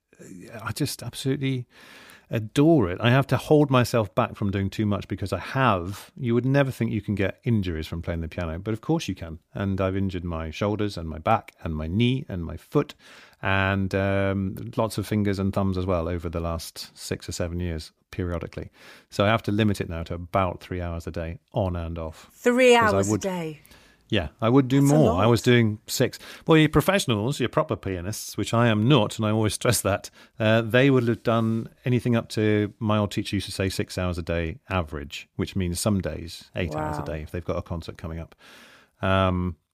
uh, I just absolutely. Adore it. I have to hold myself back from doing too much because I have. You would never think you can get injuries from playing the piano, but of course you can. And I've injured my shoulders and my back and my knee and my foot and um, lots of fingers and thumbs as well over the last six or seven years periodically. So I have to limit it now to about three hours a day, on and off. Three hours would- a day. Yeah, I would do That's more. I was doing six. Well, you professionals, you proper pianists, which I am not, and I always stress that uh, they would have done anything up to my old teacher used to say six hours a day average, which means some days eight wow. hours a day if they've got a concert coming up. Um,